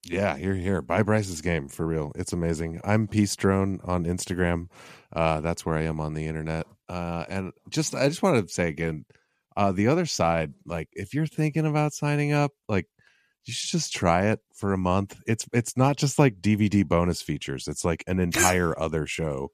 yeah, here, here. Buy Bryce's game for real. It's amazing. I'm Peace Drone on Instagram. Uh, that's where I am on the internet. Uh, and just I just wanted to say again, uh the other side, like if you're thinking about signing up, like you should just try it for a month. It's it's not just like DVD bonus features, it's like an entire other show